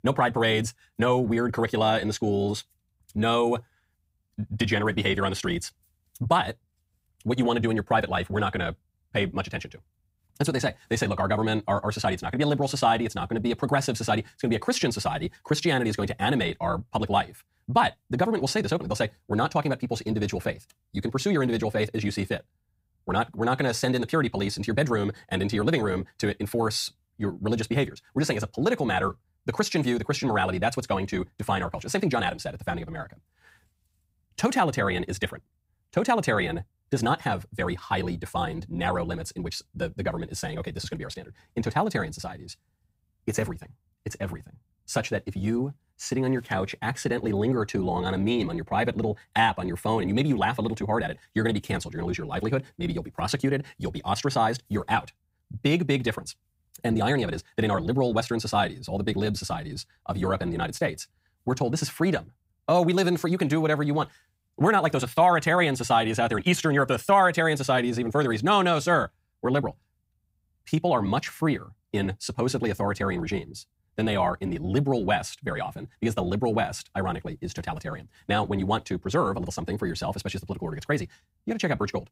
no pride parades, no weird curricula in the schools, no degenerate behavior on the streets. but what you want to do in your private life, we're not going to pay much attention to. that's what they say. they say, look, our government, our, our society, it's not going to be a liberal society, it's not going to be a progressive society, it's going to be a christian society. christianity is going to animate our public life. But the government will say this openly. They'll say, We're not talking about people's individual faith. You can pursue your individual faith as you see fit. We're not, we're not going to send in the purity police into your bedroom and into your living room to enforce your religious behaviors. We're just saying, as a political matter, the Christian view, the Christian morality, that's what's going to define our culture. It's the Same thing John Adams said at the founding of America. Totalitarian is different. Totalitarian does not have very highly defined narrow limits in which the, the government is saying okay this is going to be our standard in totalitarian societies it's everything it's everything such that if you sitting on your couch accidentally linger too long on a meme on your private little app on your phone and you maybe you laugh a little too hard at it you're going to be canceled you're going to lose your livelihood maybe you'll be prosecuted you'll be ostracized you're out Big, big difference. And the irony of it is that in our liberal Western societies, all the big lib societies of Europe and the United States, we're told this is freedom. Oh, we live in free, you can do whatever you want. We're not like those authoritarian societies out there in Eastern Europe, the authoritarian societies even further east. No, no, sir, we're liberal. People are much freer in supposedly authoritarian regimes. Than they are in the liberal West very often, because the liberal West, ironically, is totalitarian. Now, when you want to preserve a little something for yourself, especially as the political order gets crazy, you got to check out Birch Gold.